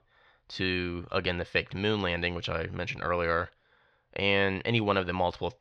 to, again, the faked moon landing, which I mentioned earlier, and any one of the multiple